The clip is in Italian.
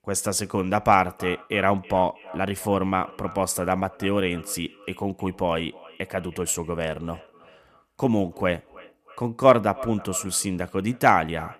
questa seconda parte era un po' la riforma proposta da Matteo Renzi e con cui poi è caduto il suo governo. Comunque, concorda appunto sul sindaco d'Italia,